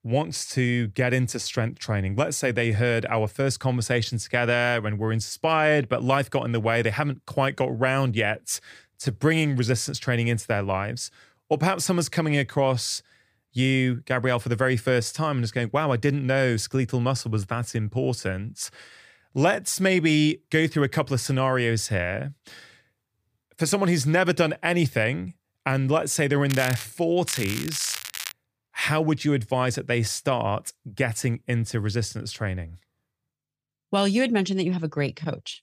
wants to get into strength training, let's say they heard our first conversation together and were inspired, but life got in the way. They haven't quite got around yet to bringing resistance training into their lives. Or perhaps someone's coming across you, Gabrielle, for the very first time and is going, wow, I didn't know skeletal muscle was that important. Let's maybe go through a couple of scenarios here. For someone who's never done anything, and let's say they're in their 40s how would you advise that they start getting into resistance training well you had mentioned that you have a great coach